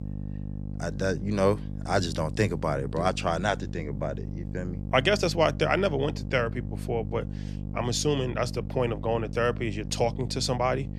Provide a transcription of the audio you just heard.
i that, you know i just don't think about it bro i try not to think about it you feel me i guess that's why i, th- I never went to therapy before but i'm assuming that's the point of going to therapy is you're talking to somebody yeah,